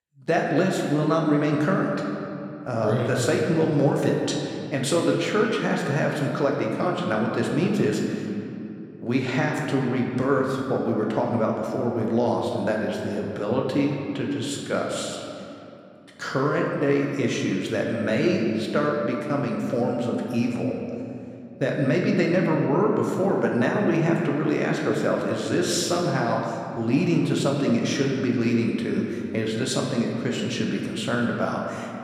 that list will not remain current. Uh, right. The Satan will morph it. And so the church has to have some collective conscience. Now, what this means is we have to rebirth what we were talking about before we've lost, and that is the ability to discuss. Current day issues that may start becoming forms of evil that maybe they never were before, but now we have to really ask ourselves is this somehow leading to something it shouldn't be leading to? Is this something that Christians should be concerned about?